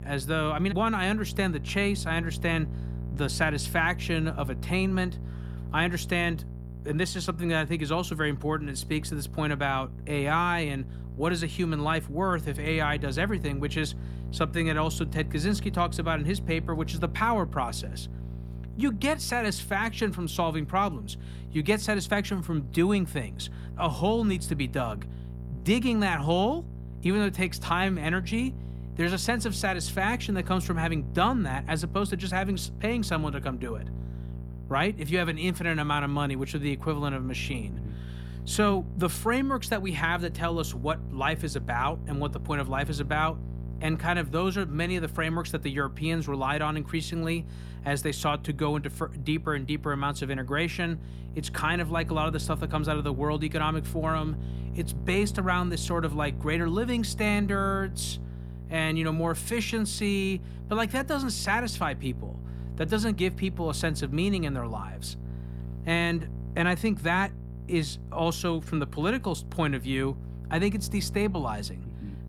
as though, I mean, one, I understand the chase, I understand the satisfaction of attainment, I understand. And this is something that I think is also very important. It speaks to this point about AI and what is a human life worth if AI does everything, which is something that also Ted Kaczynski talks about in his paper, which is the power process. You get satisfaction from solving problems. You get satisfaction from doing things. A hole needs to be dug. Digging that hole, even though it takes time, energy, there's a sense of satisfaction that comes from having done that as opposed to just having paying someone to come do it right if you have an infinite amount of money which are the equivalent of a machine mm-hmm. so the frameworks that we have that tell us what life is about and what the point of life is about and kind of those are many of the frameworks that the europeans relied on increasingly as they sought to go into deeper and deeper amounts of integration it's kind of like a lot of the stuff that comes out of the world economic forum it's based around this sort of like greater living standards and you know more efficiency but like that doesn't satisfy people that doesn't give people a sense of meaning in their lives and and I think that is also from the political point of view, I think it's destabilizing mm-hmm.